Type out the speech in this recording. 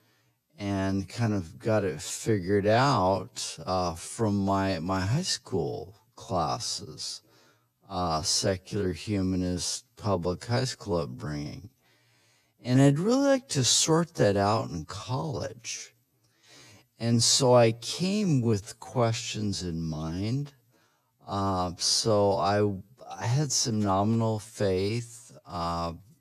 and kind of got it figured out uh, from my, my high school classes, uh, secular humanist public high school upbringing. And I'd really like to sort that out in college. And so I came with questions in mind. Uh, so I, I had some nominal faith, uh,